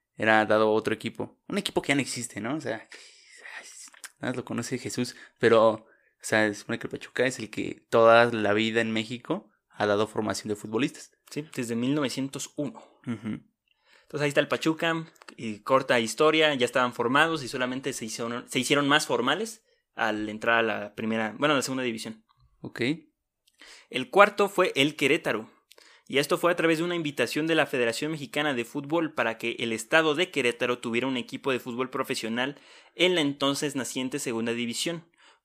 era dado a otro equipo. Un equipo que ya no existe, ¿no? O sea, nada más lo conoce Jesús. Pero, o sea, supone que el Pachuca es el que toda la vida en México ha dado formación de futbolistas. Sí, desde 1901. uno uh-huh. Entonces ahí está el Pachuca, y corta historia, ya estaban formados y solamente se, hizo, se hicieron más formales al entrar a la primera, bueno, a la segunda división. Ok. El cuarto fue el Querétaro, y esto fue a través de una invitación de la Federación Mexicana de Fútbol para que el estado de Querétaro tuviera un equipo de fútbol profesional en la entonces naciente segunda división.